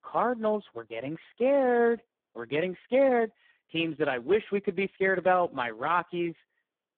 Cardinals we're getting scared. We're getting scared. Teams that I wish we could be scared about. My Rockies